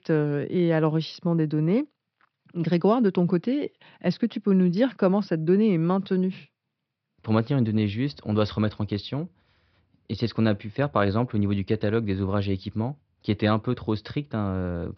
et à l'enrichissement des données. Grégoire, de ton côté, est-ce que tu peux nous dire comment cette donnée est maintenue Pour maintenir une donnée juste, on doit se remettre en question. Et c'est ce qu'on a pu faire, par exemple, au niveau du catalogue des ouvrages et équipements, qui était un peu trop strict hein,